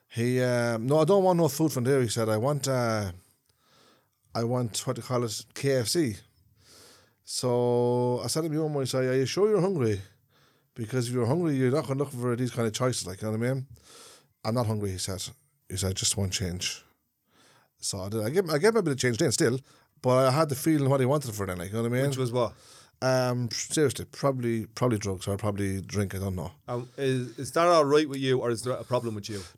He uh, no, I don't want no food from there. He said, "I want, uh, I want what you call it, KFC." So I said to him, You know I'm Are you sure you're hungry? Because if you're hungry, you're not going to look for these kind of choices. Like, you know what I mean? I'm not hungry, he said. He said, I just want change. So I, did. I, gave him, I gave him a bit of change then, still. But I had the feeling what he wanted for then, like, you know what I mean? Which was what? Um, seriously, probably probably drugs or probably drink. I don't know. Um, is, is that all right with you or is there a problem with you?